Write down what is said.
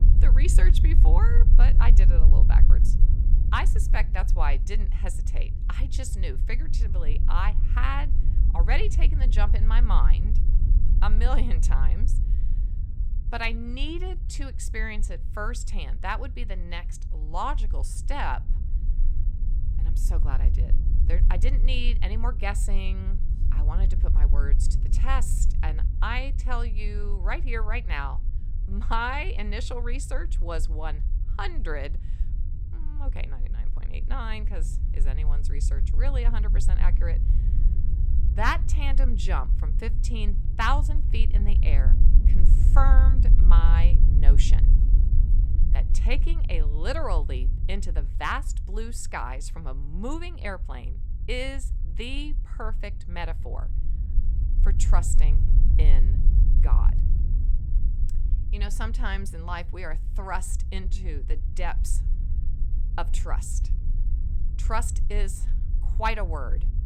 the research before but i did it a little backwards i suspect that's why i didn't hesitate i just knew figuratively i had already taken the jump in my mind a million times but i needed to experience it firsthand that would be the next logical step and i'm so glad i did there, i didn't need any more guessing I wanted to put my words to the test, and I tell you right here, right now, my initial research was 100, okay, 99.89, because is anyone's research really 100% accurate? That tandem jump from 15,000 feet in the air confirmed my notion that taking a literal leap into the vast blue skies from a moving airplane. Is the perfect metaphor for trusting in God. You know, sometimes in life we are thrust into the depths of trust. Trust is quite a word